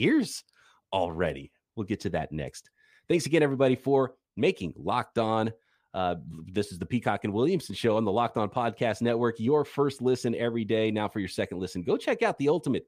already. We'll get to that next. Thanks again, everybody, for making Locked On. Uh, this is the Peacock and Williamson Show on the Locked On Podcast Network. Your first listen every day. Now for your second listen, go check out the Ultimate